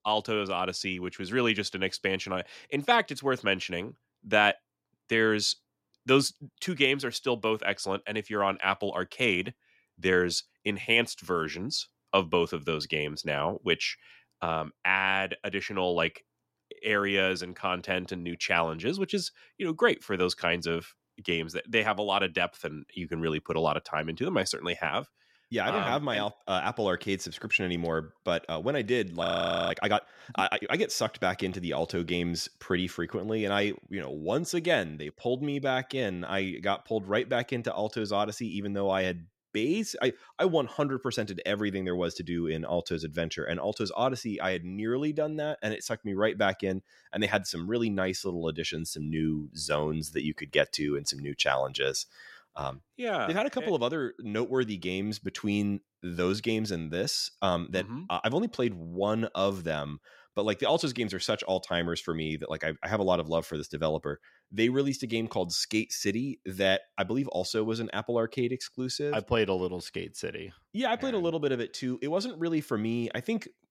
alto's odyssey which was really just an expansion on in fact it's worth mentioning that there's those two games are still both excellent and if you're on apple arcade there's enhanced versions of both of those games now which um add additional like areas and content and new challenges which is you know great for those kinds of games that they have a lot of depth and you can really put a lot of time into them I certainly have yeah i don't um, have my and- Alp, uh, Apple arcade subscription anymore but uh, when i did like i got uh, i I get sucked back into the alto games pretty frequently and i you know once again they pulled me back in I got pulled right back into alto's odyssey even though i had Base. I I 100% did everything there was to do in Alto's Adventure and Alto's Odyssey. I had nearly done that and it sucked me right back in. And they had some really nice little additions, some new zones that you could get to, and some new challenges. Um, yeah. They had a couple it- of other noteworthy games between. Those games and this, um that mm-hmm. I've only played one of them, but like the Altos games are such all timers for me that like I, I have a lot of love for this developer. They released a game called Skate City that I believe also was an Apple Arcade exclusive. I played a little Skate City. Yeah, I played Man. a little bit of it too. It wasn't really for me. I think